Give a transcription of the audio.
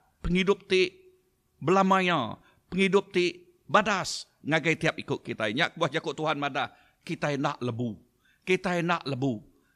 penghidup ti belamanya penghidup ti badas ngagai tiap ikut kita. Nyak buah jakob Tuhan mada, kita nak lebu, kita nak lebu.